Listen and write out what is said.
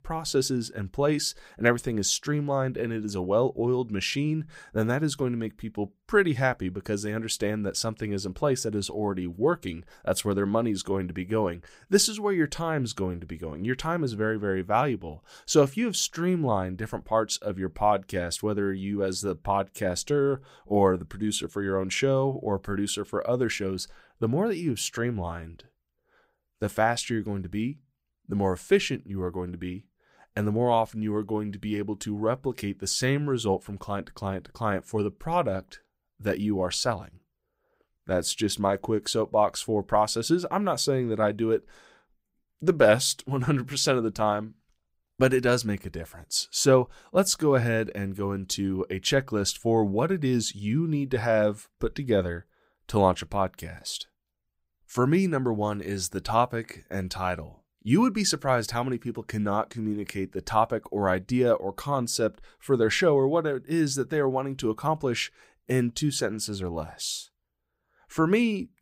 processes in place and everything is streamlined and it is a well oiled machine, then that is going to make people pretty happy because they understand that something is in place that is already working. That's where their money is going to be going. This is where your time is going to be going. Your time is very, very valuable. So if you have streamlined different parts of your podcast, whether you as the podcaster or the producer for your own show or producer for other shows, the more that you have streamlined, the faster you're going to be, the more efficient you are going to be, and the more often you are going to be able to replicate the same result from client to client to client for the product that you are selling. That's just my quick soapbox for processes. I'm not saying that I do it the best 100% of the time, but it does make a difference. So let's go ahead and go into a checklist for what it is you need to have put together to launch a podcast. For me, number one is the topic and title. You would be surprised how many people cannot communicate the topic or idea or concept for their show or what it is that they are wanting to accomplish in two sentences or less. For me,